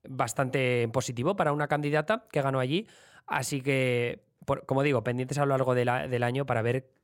bastante positivo para una candidata que ganó allí. Así que, por, como digo, pendientes a lo largo de la, del año para ver